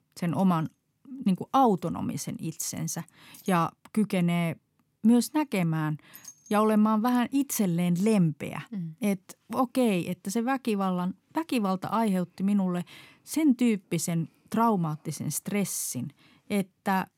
sen oman – niin kuin autonomisen itsensä ja kykenee myös näkemään ja olemaan vähän itselleen lempeä. Mm. Että okei, että se väkivallan, väkivalta aiheutti minulle sen tyyppisen traumaattisen stressin, että